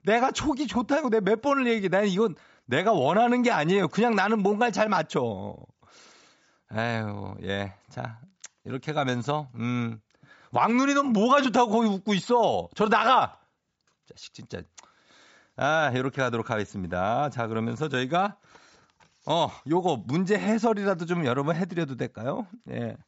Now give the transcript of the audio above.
내가 초기 좋다고 내몇 번을 얘기해. 난 이건 내가 원하는 게 아니에요. 그냥 나는 뭔가를 잘 맞춰. 에휴, 예. 자. 이렇게 가면서, 음, 왕눈이 너 뭐가 좋다고 거기 웃고 있어? 저도 나가! 자식, 진짜. 아, 이렇게 가도록 하겠습니다. 자, 그러면서 저희가, 어, 요거, 문제 해설이라도 좀여러분 해드려도 될까요? 예.